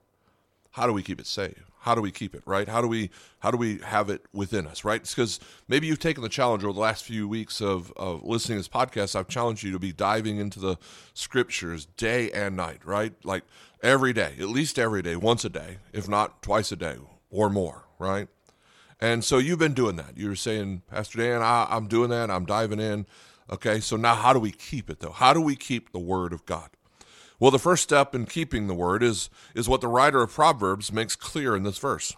how do we keep it safe how do we keep it right how do we how do we have it within us right cuz maybe you've taken the challenge over the last few weeks of of listening to this podcast I've challenged you to be diving into the scriptures day and night right like every day at least every day once a day if not twice a day or more right and so you've been doing that you're saying pastor Dan I, I'm doing that I'm diving in okay so now how do we keep it though how do we keep the word of god well, the first step in keeping the word is is what the writer of Proverbs makes clear in this verse.